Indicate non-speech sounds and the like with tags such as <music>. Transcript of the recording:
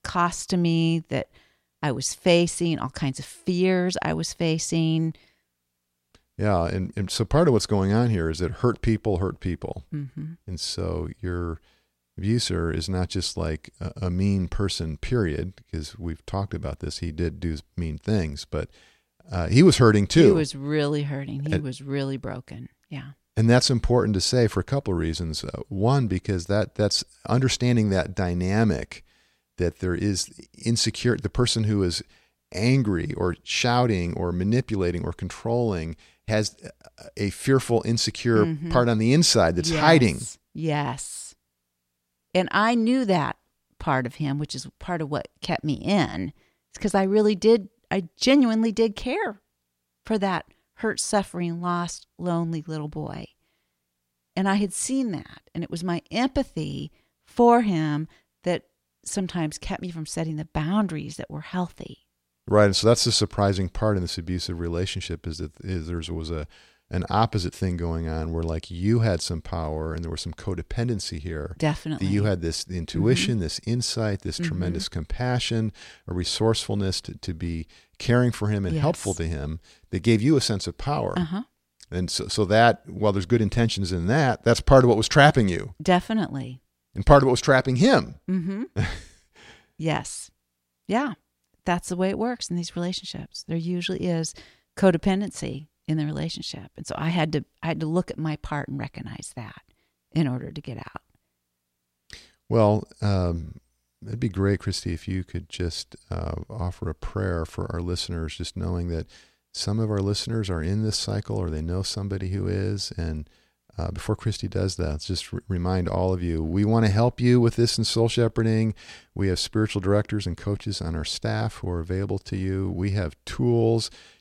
cost to that i was facing all kinds of fears i was facing yeah and, and so part of what's going on here is that hurt people hurt people mm-hmm. and so your abuser is not just like a, a mean person period because we've talked about this he did do mean things but uh, he was hurting too he was really hurting he uh, was really broken yeah. and that's important to say for a couple of reasons uh, one because that that's understanding that dynamic. That there is insecure, the person who is angry or shouting or manipulating or controlling has a fearful, insecure Mm -hmm. part on the inside that's hiding. Yes. And I knew that part of him, which is part of what kept me in, because I really did, I genuinely did care for that hurt, suffering, lost, lonely little boy. And I had seen that. And it was my empathy for him that. Sometimes kept me from setting the boundaries that were healthy right, and so that's the surprising part in this abusive relationship is that there was a an opposite thing going on where like you had some power and there was some codependency here, definitely you had this intuition, mm-hmm. this insight, this mm-hmm. tremendous compassion, a resourcefulness to, to be caring for him and yes. helpful to him that gave you a sense of power uh-huh. and so, so that while there's good intentions in that, that's part of what was trapping you definitely. And part of what was trapping him. Mm-hmm. <laughs> yes, yeah, that's the way it works in these relationships. There usually is codependency in the relationship, and so I had to I had to look at my part and recognize that in order to get out. Well, um, it'd be great, Christy, if you could just uh, offer a prayer for our listeners. Just knowing that some of our listeners are in this cycle, or they know somebody who is, and uh, before Christy does that, let's just re- remind all of you we want to help you with this in soul shepherding. We have spiritual directors and coaches on our staff who are available to you. We have tools